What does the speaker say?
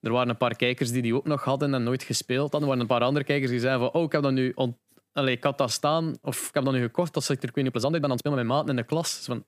Er waren een paar kijkers die die ook nog hadden en nooit gespeeld hadden, er waren een paar andere kijkers die zeiden van, oh, ik heb dat nu, ont- Allee, ik had dat staan, of ik heb dat nu gekocht, als ik er ik weet niet plezant uit ben, dan speel ik met mijn maat in de klas. Dus van,